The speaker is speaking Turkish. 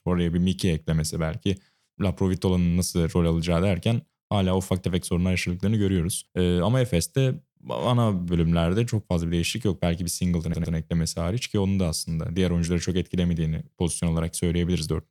oraya bir Mickey eklemesi belki La Provitola'nın nasıl rol alacağı derken hala ufak tefek sorunlar yaşadıklarını görüyoruz. ama Efes'te ana bölümlerde çok fazla bir değişiklik yok. Belki bir singleton eklemesi hariç ki onun da aslında diğer oyuncuları çok etkilemediğini pozisyon olarak söyleyebiliriz. 4